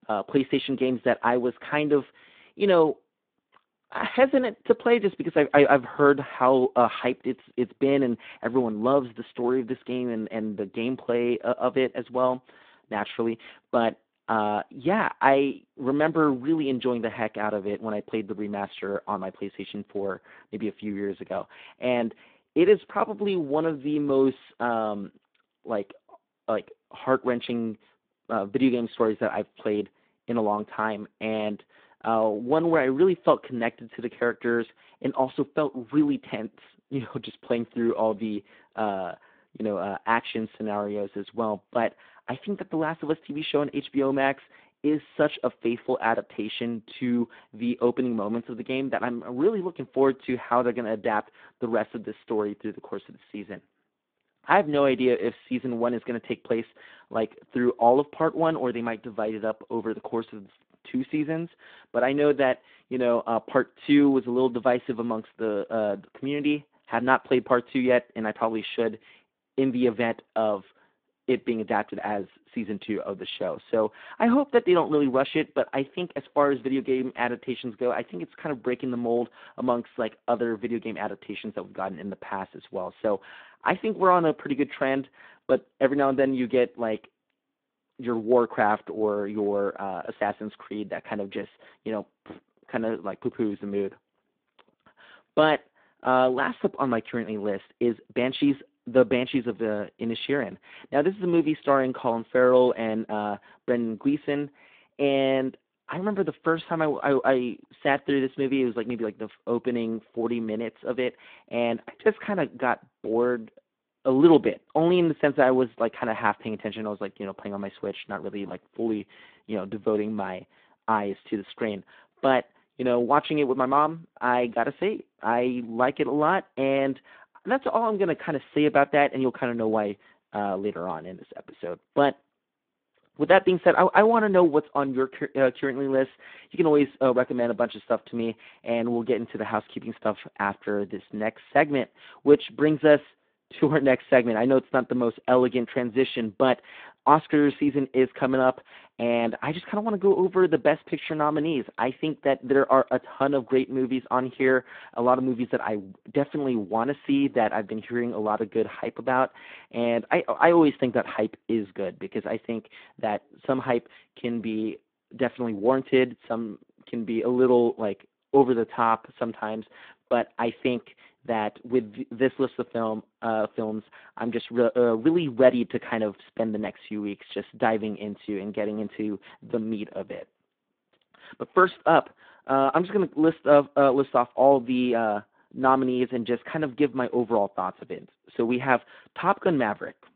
Uh, PlayStation games that I was kind of, you know, hesitant to play just because I I have heard how uh, hyped it's it's been and everyone loves the story of this game and, and the gameplay of it as well naturally, but uh yeah, I remember really enjoying the heck out of it when I played the remaster on my PlayStation 4 maybe a few years ago. And it is probably one of the most um like like heart-wrenching uh, video game stories that I've played. In a long time, and uh, one where I really felt connected to the characters and also felt really tense, you know, just playing through all the, uh, you know, uh, action scenarios as well. But I think that The Last of Us TV show on HBO Max is such a faithful adaptation to the opening moments of the game that I'm really looking forward to how they're going to adapt the rest of this story through the course of the season i have no idea if season one is going to take place like through all of part one or they might divide it up over the course of two seasons but i know that you know uh, part two was a little divisive amongst the, uh, the community have not played part two yet and i probably should in the event of it Being adapted as season two of the show, so I hope that they don't really rush it. But I think, as far as video game adaptations go, I think it's kind of breaking the mold amongst like other video game adaptations that we've gotten in the past as well. So I think we're on a pretty good trend. But every now and then, you get like your Warcraft or your uh, Assassin's Creed that kind of just you know kind of like poo poo's the mood. But uh, last up on my currently list is Banshee's. The Banshees of uh, Inishirin. Now, this is a movie starring Colin Farrell and uh, Brendan Gleeson. And I remember the first time I, I, I sat through this movie, it was like maybe like the opening 40 minutes of it. And I just kind of got bored a little bit, only in the sense that I was like kind of half paying attention. I was like, you know, playing on my Switch, not really like fully, you know, devoting my eyes to the screen. But, you know, watching it with my mom, I gotta say, I like it a lot. And... And that's all I'm going to kind of say about that. And you'll kind of know why uh, later on in this episode. But with that being said, I, I want to know what's on your cur- uh, currently list. You can always uh, recommend a bunch of stuff to me. And we'll get into the housekeeping stuff after this next segment, which brings us to our next segment. I know it's not the most elegant transition, but Oscar season is coming up and I just kind of want to go over the best picture nominees. I think that there are a ton of great movies on here, a lot of movies that I definitely want to see that I've been hearing a lot of good hype about and I I always think that hype is good because I think that some hype can be definitely warranted, some can be a little like over the top sometimes, but I think that with this list of film uh, films, I'm just re- uh, really ready to kind of spend the next few weeks just diving into and getting into the meat of it. But first up, uh, I'm just gonna list of uh, list off all the uh, nominees and just kind of give my overall thoughts of it. So we have Top Gun: Maverick,